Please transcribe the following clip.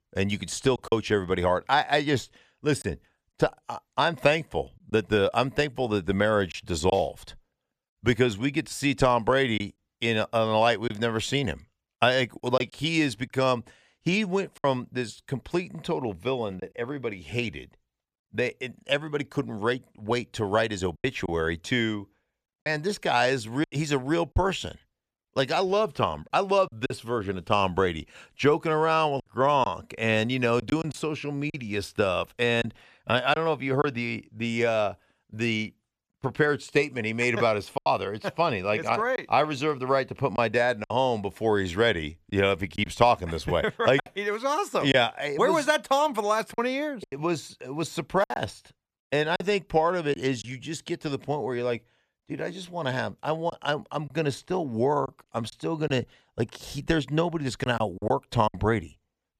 and you could still coach everybody hard. I, I just listen. To, I, I'm thankful that the I'm thankful that the marriage dissolved because we get to see Tom Brady in a, in a light we've never seen him. I like, like he has become he went from this complete and total villain that everybody hated that everybody couldn't rate, wait to write his obituary to man this guy is re- he's a real person like i love tom i love this version of tom brady joking around with Gronk and you know doing social media stuff and i, I don't know if you heard the the uh the Prepared statement he made about his father. It's funny. Like, it's great. I, I reserve the right to put my dad in a home before he's ready, you know, if he keeps talking this way. right. like, it was awesome. Yeah. Where was, was that Tom for the last 20 years? It was it was suppressed. And I think part of it is you just get to the point where you're like, dude, I just want to have, I want, I'm, I'm going to still work. I'm still going to, like, he, there's nobody that's going to outwork Tom Brady